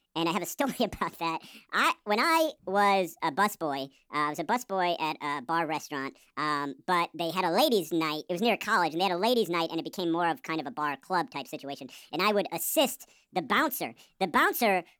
and i have a story about that I when I was a busboy, uh, I was a busboy at a bar restaurant, um, but they had a ladies' night. It was near a college, and they had a ladies' night, and it became more of kind of a bar club type situation. And I would assist the bouncer. The bouncer